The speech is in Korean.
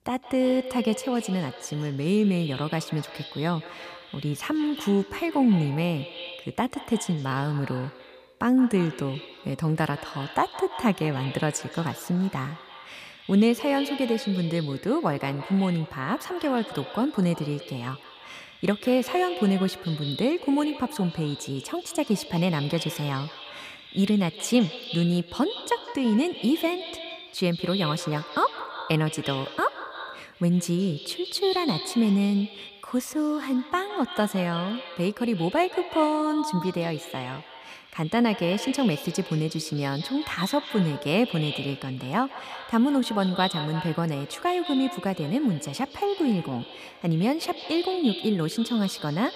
채워지는 아침을 매일매일 열어가시면 좋겠고요. 우리 3980님의 그 따뜻해진 마음으로 빵들도 덩달아 더 따뜻하게 만들어질 것 같습니다. 오늘 사연 소개되신 분들 모두 월간 굿모닝팝 3개월 구독권 보내드릴게요. 이렇게 사연 보내고 싶은 분들 굿모닝팝 홈페이지 청취자 게시판에 남겨주세요. 이른 아침 눈이 번쩍 뜨이는 이벤트! GMP로 영어 실력 업! 에너지도 업! 왠지 출출한 아침에는 고소한 빵 어떠세요? 베이커리 모바일 쿠폰 준비되어 있어요. 간단하게 신청 메시지 보내주시면 총5 분에게 보내드릴 건데요. 단문 50원과 장문 100원에 추가요금이 부과되는 문자샵 8910 아니면 샵 1061로 신청하시거나